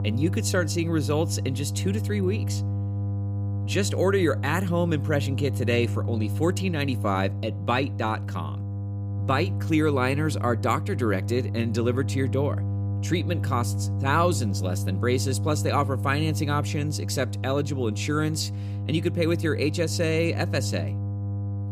and you could start seeing results in just two to three weeks. Just order your at home impression kit today for only $14.95 at bite.com. Bite clear liners are doctor directed and delivered to your door. Treatment costs thousands less than braces, plus, they offer financing options, accept eligible insurance, and you could pay with your HSA, FSA.